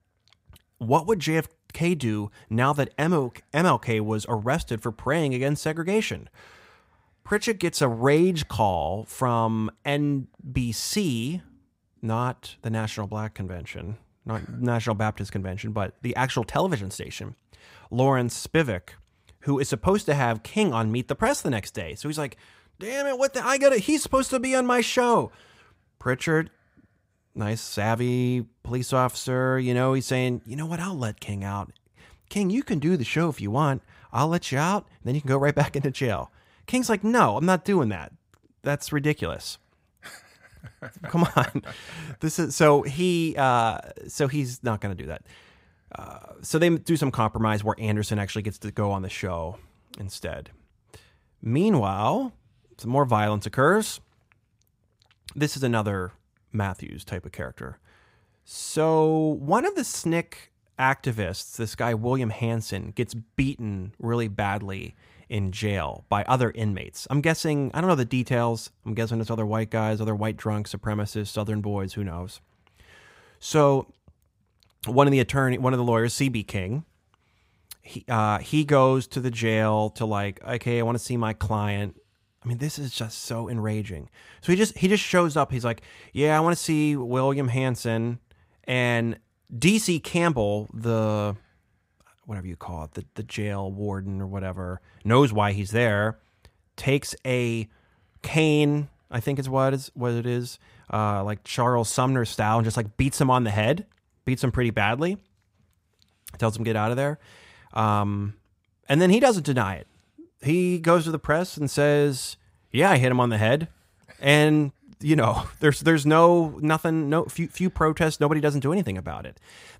What would JFK do now that MLK was arrested for praying against segregation? Pritchard gets a rage call from NBC, not the National Black Convention, not National Baptist Convention, but the actual television station. Lawrence Spivak. Who is supposed to have King on Meet the Press the next day? So he's like, damn it, what the I gotta, he's supposed to be on my show. Pritchard, nice, savvy police officer. You know, he's saying, you know what? I'll let King out. King, you can do the show if you want. I'll let you out, then you can go right back into jail. King's like, no, I'm not doing that. That's ridiculous. Come on. this is so he uh, so he's not gonna do that. Uh, so, they do some compromise where Anderson actually gets to go on the show instead. Meanwhile, some more violence occurs. This is another Matthews type of character. So, one of the SNCC activists, this guy William Hansen, gets beaten really badly in jail by other inmates. I'm guessing, I don't know the details. I'm guessing it's other white guys, other white drunk supremacists, Southern boys, who knows? So,. One of the attorney, one of the lawyers, C.B. King, he, uh, he goes to the jail to like, okay, I want to see my client. I mean, this is just so enraging. So he just he just shows up. He's like, yeah, I want to see William Hansen. and D.C. Campbell, the whatever you call it, the, the jail warden or whatever knows why he's there. Takes a cane, I think is what it is what it is, uh, like Charles Sumner style, and just like beats him on the head. Beats him pretty badly. Tells him get out of there, um, and then he doesn't deny it. He goes to the press and says, "Yeah, I hit him on the head," and you know, there's there's no nothing, no few few protests. Nobody doesn't do anything about it.